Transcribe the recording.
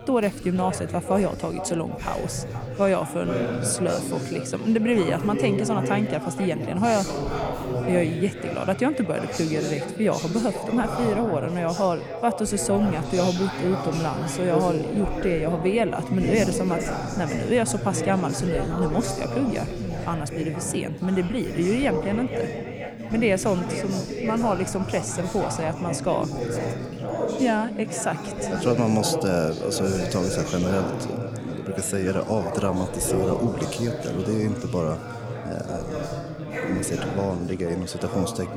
år efter gymnasiet. Varför har jag tagit så lång paus? Vad jag för en slöf? Och liksom, det blir att man tänker sådana tankar fast egentligen har jag jag är jätteglad att jag inte började plugga direkt, för jag har behövt de här fyra åren och jag har varit och säsongat så och jag har bott utomlands och jag har gjort det jag har velat. Men nu är det som att Nej, men nu är jag så pass gammal så nu, nu måste jag plugga. Mm. Annars blir det för sent, men det blir det ju egentligen inte. Men det är sånt som man har liksom pressen på sig att man ska. Det sätts ett krav. Liksom. Ja, exakt. Mm. Jag tror att man måste alltså, överhuvudtaget, så här, generellt... Jag brukar säga det, avdramatisera olikheter. Och Det är inte bara... Eh, om man ser till 'vanliga'